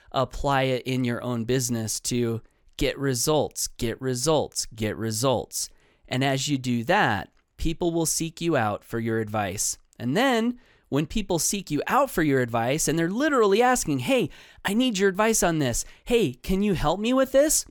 apply it in your own business to get results, get results, get results. And as you do that, People will seek you out for your advice. And then, when people seek you out for your advice and they're literally asking, hey, I need your advice on this. Hey, can you help me with this?